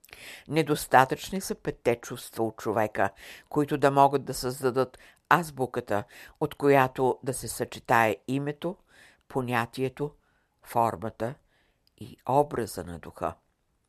Недостатъчни са петте чувства от човека, които да могат да създадат азбуката, от която да се съчетае името, понятието, формата и образа на духа.